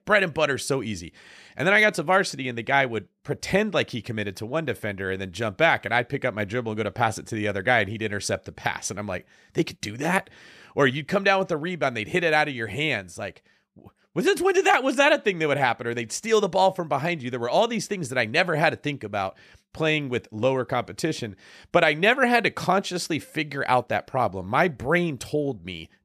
bread and butter so easy. And then I got to varsity and the guy would pretend like he committed to one defender and then jump back and I'd pick up my dribble and go to pass it to the other guy and he'd intercept the pass. And I'm like, they could do that? Or you'd come down with a the rebound, they'd hit it out of your hands like was when did that was that a thing that would happen or they'd steal the ball from behind you there were all these things that I never had to think about playing with lower competition but I never had to consciously figure out that problem my brain told me